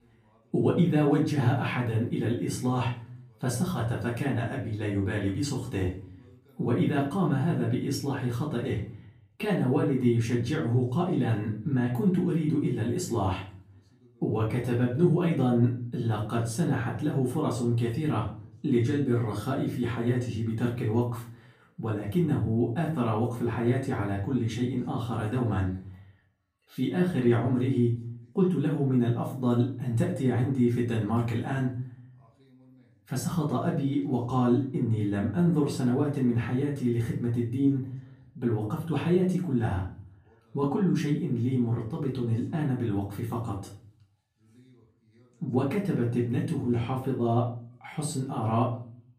وإذا وجه أحداً إلى الإصلاح فسخط، فكان أبي لا يبالي بسخطه، وإذا قام هذا بإصلاح خطئه، كان والدي يشجعه قائلاً: "ما كنت أريد إلا الإصلاح". وكتب ابنه ايضا لقد سنحت له فرص كثيره لجلب الرخاء في حياته بترك الوقف ولكنه اثر وقف الحياه على كل شيء اخر دوما في اخر عمره قلت له من الافضل ان تاتي عندي في الدنمارك الان فسخط ابي وقال اني لم انظر سنوات من حياتي لخدمه الدين بل وقفت حياتي كلها وكل شيء لي مرتبط الان بالوقف فقط وكتبت ابنته الحافظه حسن اراء